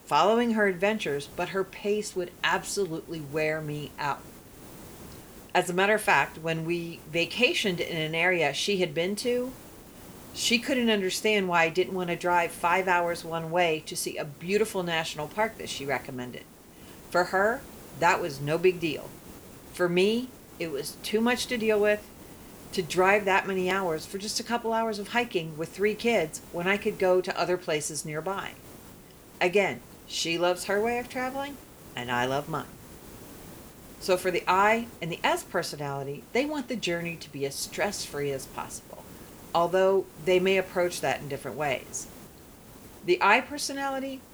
following her adventures but her pace would absolutely wear me out as a matter of fact when we vacationed in an area she had been to she couldn't understand why i didn't want to drive five hours one way to see a beautiful national park that she recommended for her that was no big deal for me, it was too much to deal with to drive that many hours for just a couple hours of hiking with three kids when I could go to other places nearby. Again, she loves her way of traveling and I love mine. So, for the I and the S personality, they want the journey to be as stress free as possible, although they may approach that in different ways. The I personality